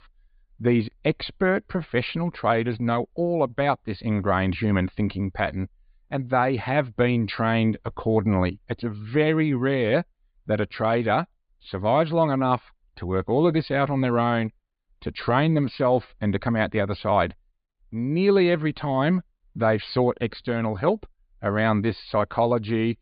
These expert professional traders know all about this ingrained human thinking pattern and they have been trained accordingly. It's a very rare that a trader survives long enough to work all of this out on their own, to train themselves, and to come out the other side. Nearly every time they've sought external help around this psychology,